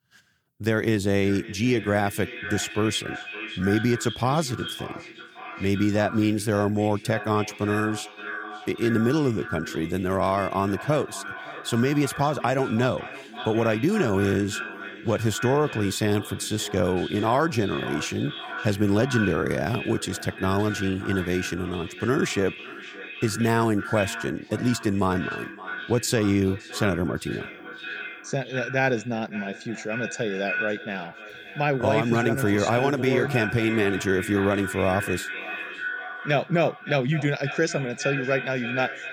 there is a geographic dispersing? Maybe it's a positive thing. Maybe that means there are more tech entrepreneurs in the middle of the country than there are on the coast. So maybe it's positive. I don't know. But what I do know is. What historically San Francisco, in our generation, has been legendary at, which is technology, innovation, and entrepreneurship, is now in question, at least in my mind. What say you, Senator Martino? That is not in my future. I'm going to tell you that right now. My oh, wife I'm is running, running for, for your – I want to be board. your campaign manager if you're running for office no no no you do not chris i'm going to tell you right now you do not